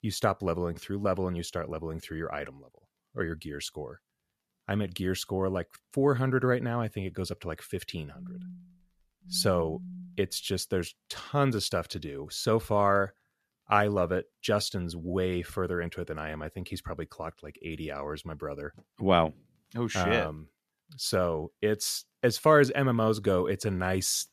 you stop leveling through level and you start leveling through your item level or your gear score i'm at gear score like 400 right now i think it goes up to like 1500 so it's just there's tons of stuff to do so far I love it. Justin's way further into it than I am. I think he's probably clocked like 80 hours, my brother. Wow. Oh shit. Um, so, it's as far as MMOs go, it's a nice